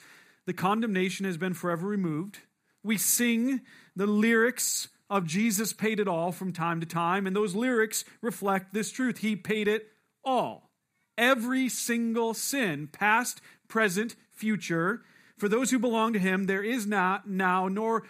the condemnation has been forever removed. We sing the lyrics of Jesus paid it all from time to time, and those lyrics reflect this truth He paid it all. Every single sin, past, present, future, for those who belong to Him, there is not now nor